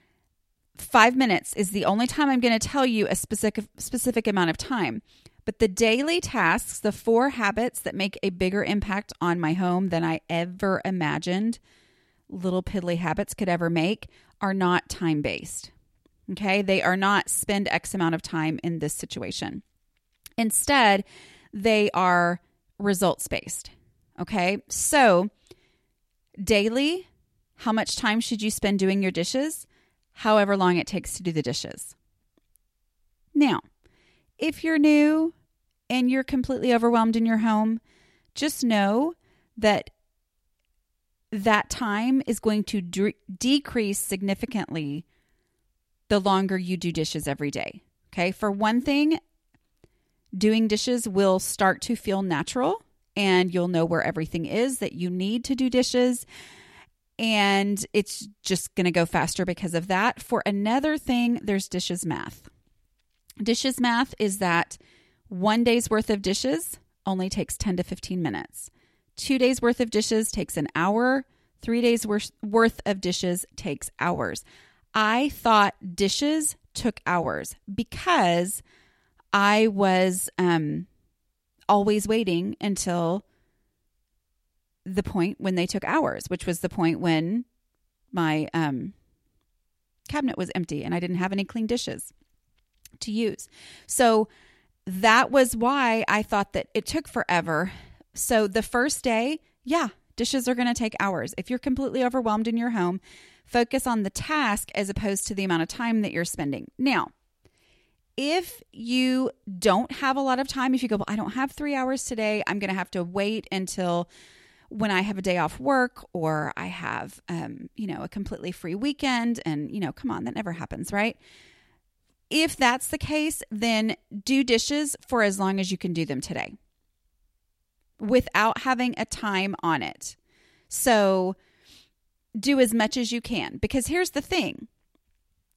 5 minutes is the only time I'm going to tell you a specific specific amount of time. But the daily tasks, the four habits that make a bigger impact on my home than I ever imagined little piddly habits could ever make, are not time based. Okay. They are not spend X amount of time in this situation. Instead, they are results based. Okay. So daily, how much time should you spend doing your dishes? However long it takes to do the dishes. Now, if you're new, and you're completely overwhelmed in your home, just know that that time is going to de- decrease significantly the longer you do dishes every day. Okay, for one thing, doing dishes will start to feel natural and you'll know where everything is that you need to do dishes, and it's just gonna go faster because of that. For another thing, there's dishes math. Dishes math is that. One day's worth of dishes only takes 10 to 15 minutes. Two days' worth of dishes takes an hour. Three days worth of dishes takes hours. I thought dishes took hours because I was um always waiting until the point when they took hours, which was the point when my um cabinet was empty and I didn't have any clean dishes to use. So that was why i thought that it took forever so the first day yeah dishes are going to take hours if you're completely overwhelmed in your home focus on the task as opposed to the amount of time that you're spending now if you don't have a lot of time if you go well i don't have three hours today i'm going to have to wait until when i have a day off work or i have um, you know a completely free weekend and you know come on that never happens right if that's the case, then do dishes for as long as you can do them today without having a time on it. So do as much as you can because here's the thing